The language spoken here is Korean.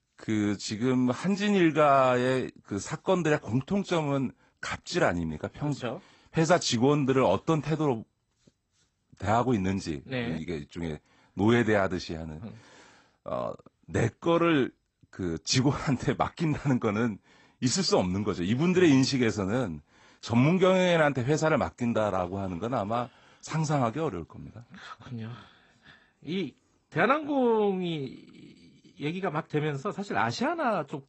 그 지금 한진일가의 그 사건들의 공통점은 갑질 아닙니까 평소. 그렇죠. 회사 직원들을 어떤 태도로 대하고 있는지 네. 이게 일종의 노예대하듯이 하는 어, 내 거를 그 직원한테 맡긴다는 것은 있을 수 없는 거죠. 이분들의 인식에서는 전문경영인한테 회사를 맡긴다라고 하는 건 아마 상상하기 어려울 겁니다. 그렇군요. 이 대한항공이 얘기가 막 되면서 사실 아시아나